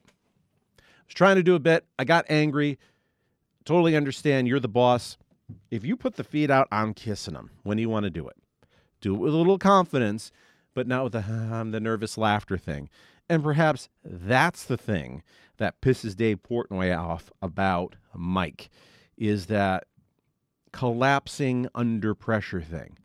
I was trying to do a bit. I got angry. Totally understand you're the boss. If you put the feet out, I'm kissing them. When do you want to do it? Do it with a little confidence but not with the, uh, the nervous laughter thing and perhaps that's the thing that pisses dave portnoy off about mike is that collapsing under pressure thing